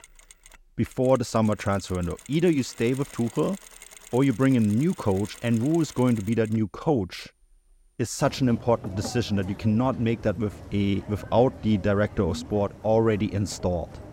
before the summer transfer window. Either you stay with Tuchel. Or you bring in a new coach, and who is going to be that new coach? Is such an important decision that you cannot make that with a without the director of sport already installed,